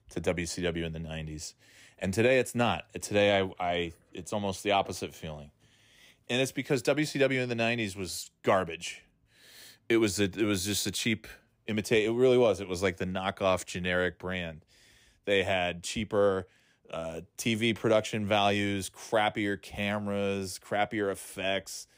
to WCW in the nineties, and today it's not today I, I it's almost the opposite feeling, and it's because WCW in the nineties was garbage, it was a, it was just a cheap imitate it really was it was like the knockoff generic brand they had cheaper. Uh, TV production values, crappier cameras, crappier effects.